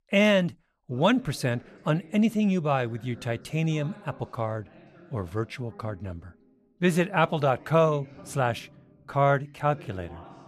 and 1% on anything you buy with your Titanium Apple Card or virtual card number. Visit apple.co/cardcalculator